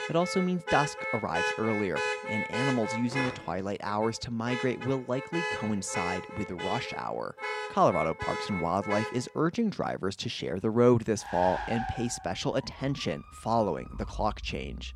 it also means dusk arrives earlier, and animals using the twilight hours to migrate will likely coincide with rush hour. Colorado Parks and Wildlife is urging drivers to share the road this fall and pay special attention following the clock change.